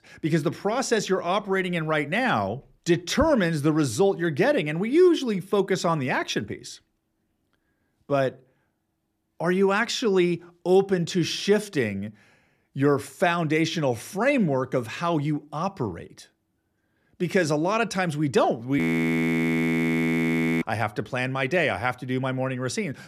Because the process you're operating in right now determines the result you're getting. And we usually focus on the action piece. But are you actually open to shifting your foundational framework of how you operate? Because a lot of times we don't. We I have to plan my day. I have to do my morning routine.